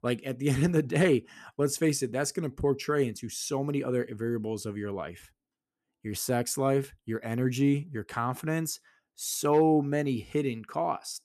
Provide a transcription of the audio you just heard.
Like, at the end of the day, let's face it, that's going to portray into so many other variables of your life your sex life, your energy, your confidence, so many hidden